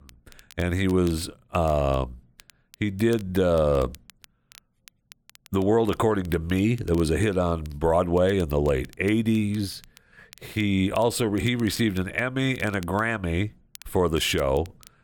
and he was uh, he did uh the world, according to me, that was a hit on Broadway in the late '80s. He also he received an Emmy and a Grammy for the show,